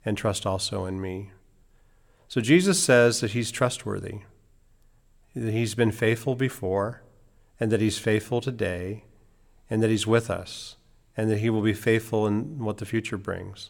and trust also in me. So Jesus says that He's trustworthy, that He's been faithful before, and that He's faithful today, and that He's with us, and that He will be faithful in what the future brings.